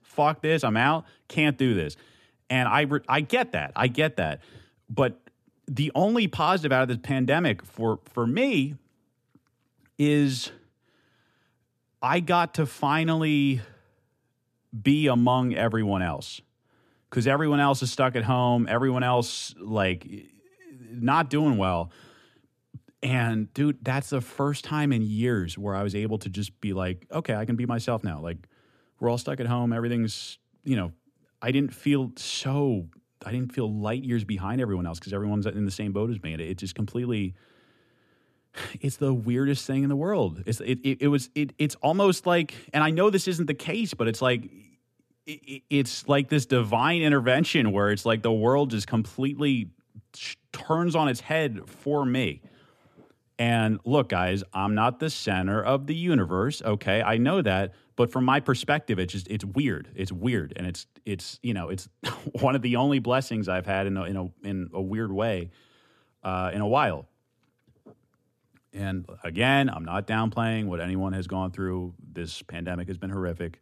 Fuck this. I'm out. Can't do this. And I, re- I get that. I get that. But the only positive out of this pandemic for, for me is I got to finally be among everyone else because everyone else is stuck at home, everyone else, like, not doing well. And dude, that's the first time in years where I was able to just be like, okay, I can be myself now. Like, we're all stuck at home. Everything's you know. I didn't feel so. I didn't feel light years behind everyone else because everyone's in the same boat as me. And it, it just completely. It's the weirdest thing in the world. It's, it, it, it was. It. It's almost like, and I know this isn't the case, but it's like, it, it's like this divine intervention where it's like the world just completely sh- turns on its head for me. And look, guys, I'm not the center of the universe, okay? I know that, but from my perspective, it's just, it's weird. It's weird. And it's, it's you know, it's one of the only blessings I've had in a, in a, in a weird way uh, in a while. And again, I'm not downplaying what anyone has gone through. This pandemic has been horrific.